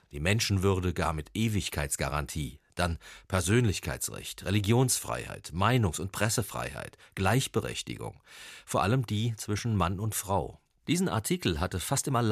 die Menschenwürde gar mit Ewigkeitsgarantie, dann Persönlichkeitsrecht, Religionsfreiheit, Meinungs und Pressefreiheit, Gleichberechtigung, vor allem die zwischen Mann und Frau. Diesen Artikel hatte fast im